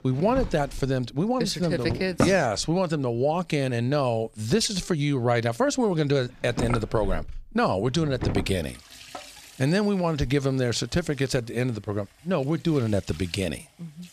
we wanted that for them. To, we wanted the them. To, yes, we want them to walk in and know this is for you right now. First, we were going to do it at the end of the program. No, we're doing it at the beginning. And then we wanted to give them their certificates at the end of the program. No, we're doing it at the beginning. Mm-hmm